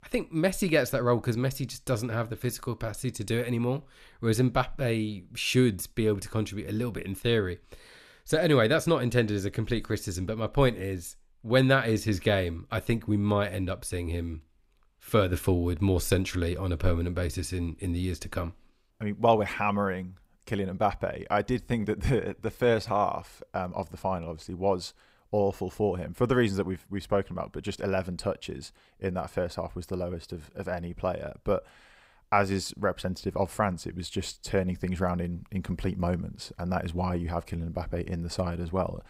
I think Messi gets that role because Messi just doesn't have the physical capacity to do it anymore. Whereas Mbappe should be able to contribute a little bit in theory. So anyway, that's not intended as a complete criticism, but my point is, when that is his game, I think we might end up seeing him. Further forward, more centrally, on a permanent basis in in the years to come. I mean, while we're hammering Kylian Mbappe, I did think that the the first half um, of the final obviously was awful for him for the reasons that we've we've spoken about. But just eleven touches in that first half was the lowest of of any player. But as his representative of France, it was just turning things around in in complete moments, and that is why you have Kylian Mbappe in the side as well.